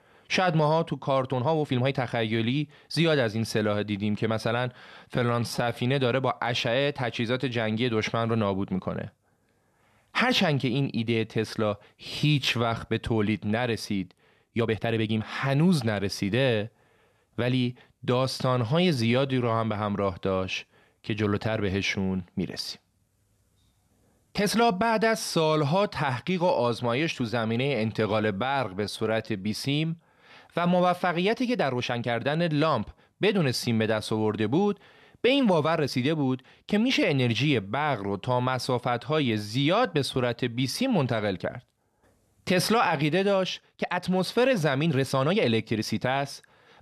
شاید ماها تو کارتون ها و فیلم های تخیلی زیاد از این سلاح دیدیم که مثلا فلان سفینه داره با اشعه تجهیزات جنگی دشمن رو نابود میکنه. هرچند که این ایده تسلا هیچ وقت به تولید نرسید یا بهتره بگیم هنوز نرسیده ولی داستانهای زیادی رو هم به همراه داشت که جلوتر بهشون میرسیم تسلا بعد از سالها تحقیق و آزمایش تو زمینه انتقال برق به صورت بی سیم و موفقیتی که در روشن کردن لامپ بدون سیم به دست آورده بود به این واور رسیده بود که میشه انرژی برق رو تا مسافتهای زیاد به صورت بی سیم منتقل کرد تسلا عقیده داشت که اتمسفر زمین رسانای الکتریسیت است